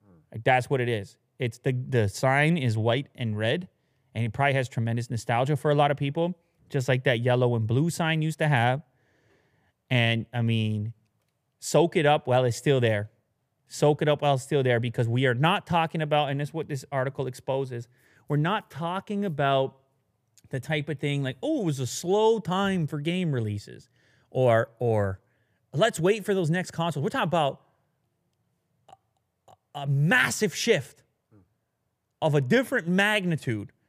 like that's what it is it's the, the sign is white and red and it probably has tremendous nostalgia for a lot of people just like that yellow and blue sign used to have and i mean soak it up while it's still there soak it up while it's still there because we are not talking about and this is what this article exposes we're not talking about the type of thing like oh it was a slow time for game releases or or let's wait for those next consoles we're talking about a, a massive shift of a different magnitude